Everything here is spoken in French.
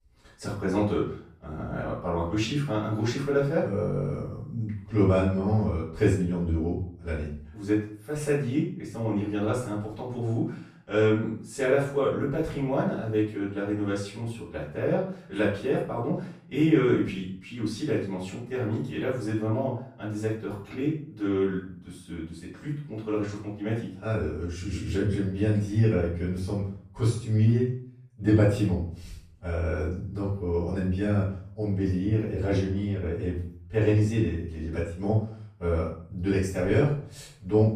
Ça représente, euh, un, parlons un peu chiffres, hein, un gros chiffre d'affaires euh, Globalement, euh, 13 millions d'euros à l'année. Vous êtes façadier, et ça, on y reviendra, c'est important pour vous. Euh, c'est à la fois le patrimoine, avec de la rénovation sur de la terre, de la pierre, pardon, et, euh, et puis, puis aussi la dimension thermique. Et là, vous êtes vraiment un des acteurs clés de, de, ce, de cette lutte contre le réchauffement climatique. Ah, euh, je, je, j'aime bien dire que nous sommes costumiers des bâtiments. Euh, donc, euh, on aime bien embellir et rajeunir et, et pérenniser les, les, les bâtiments, euh, de l'extérieur. Donc